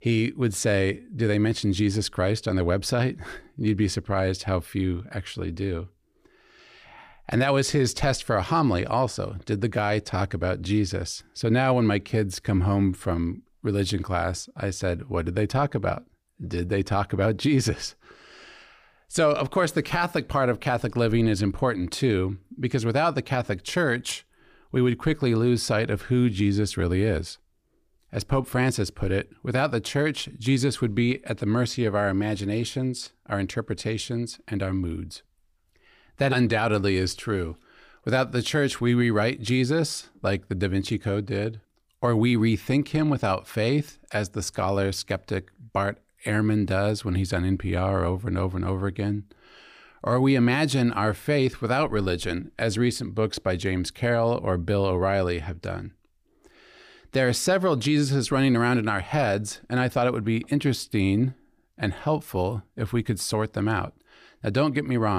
He would say, "Do they mention Jesus Christ on their website?" You'd be surprised how few actually do. And that was his test for a homily also. Did the guy talk about Jesus? So now when my kids come home from religion class, I said, "What did they talk about? Did they talk about Jesus?" So, of course, the Catholic part of Catholic living is important too, because without the Catholic Church, we would quickly lose sight of who Jesus really is. As Pope Francis put it, without the Church, Jesus would be at the mercy of our imaginations, our interpretations, and our moods. That undoubtedly is true. Without the Church, we rewrite Jesus, like the Da Vinci Code did, or we rethink him without faith, as the scholar skeptic Bart. Airman does when he's on NPR over and over and over again? Or we imagine our faith without religion, as recent books by James Carroll or Bill O'Reilly have done. There are several Jesuses running around in our heads, and I thought it would be interesting and helpful if we could sort them out. Now, don't get me